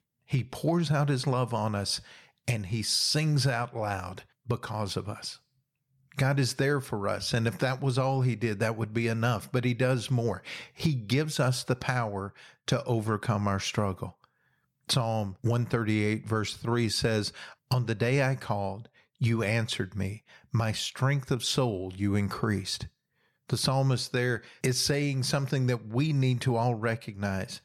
He pours out His love on us and He sings out loud because of us. God is there for us, and if that was all he did, that would be enough. But he does more. He gives us the power to overcome our struggle. Psalm 138, verse 3 says, On the day I called, you answered me. My strength of soul you increased. The psalmist there is saying something that we need to all recognize